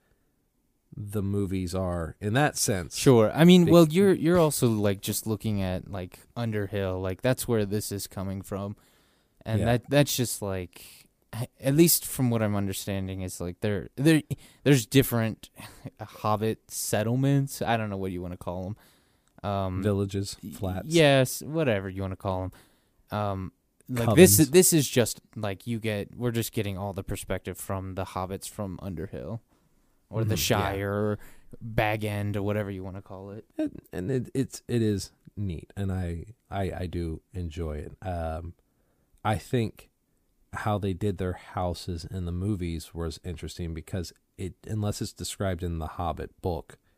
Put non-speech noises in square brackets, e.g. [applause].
The movies are in that sense. Sure, I mean, they, well, you're you're also like just looking at like Underhill, like that's where this is coming from, and yeah. that that's just like, at least from what I'm understanding, it's like there there there's different [laughs] Hobbit settlements. I don't know what you want to call them, um, villages, flats, yes, whatever you want to call them. Um, like covens. this this is just like you get. We're just getting all the perspective from the hobbits from Underhill. Or the mm-hmm, Shire, yeah. Bag End, or whatever you want to call it, and, and it it's it is neat, and I I I do enjoy it. Um, I think how they did their houses in the movies was interesting because it unless it's described in the Hobbit book,